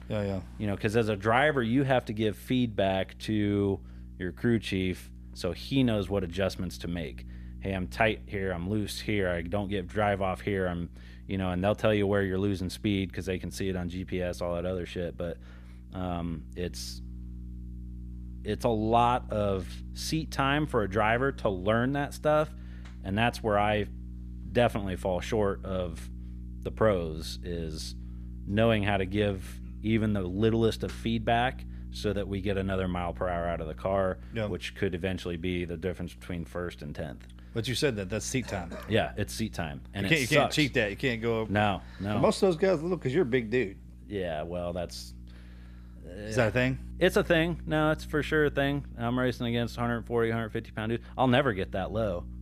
Yeah, yeah. You know, because as a driver, you have to give feedback to your crew chief so he knows what adjustments to make. Hey, I'm tight here, I'm loose here. I don't get drive off here I'm you know and they'll tell you where you're losing speed because they can see it on GPS, all that other shit but um, it's it's a lot of seat time for a driver to learn that stuff and that's where I definitely fall short of the pros is knowing how to give even the littlest of feedback so that we get another mile per hour out of the car yeah. which could eventually be the difference between first and 10th. But you said that that's seat time. Yeah, it's seat time, and you can't, it you sucks. can't cheat that. You can't go. Up. No, no. But most of those guys look because you're a big dude. Yeah. Well, that's uh, is that a thing. It's a thing. No, it's for sure a thing. I'm racing against 140, 150 pound dudes. I'll never get that low.